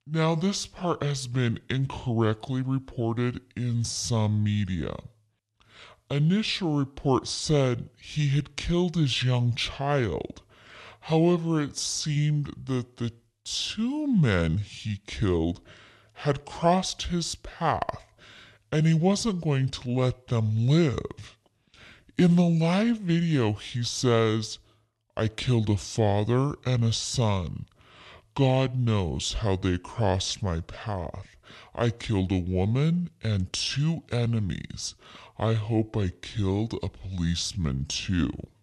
Now, this part has been incorrectly reported in some media initial reports said he had killed his young child however it seemed that the two men he killed had crossed his path and he wasn't going to let them live in the live video he says i killed a father and a son god knows how they crossed my path i killed a woman and two enemies i hope i killed a policeman too